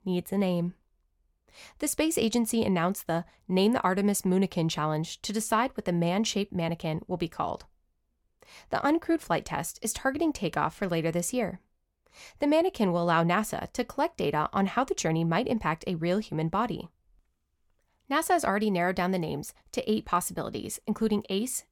needs a name. The space agency announced the Name the Artemis Moonikin Challenge to decide what the man-shaped mannequin will be called. The uncrewed flight test is targeting takeoff for later this year. The mannequin will allow NASA to collect data on how the journey might impact a real human body. NASA has already narrowed down the names to eight possibilities, including ACE,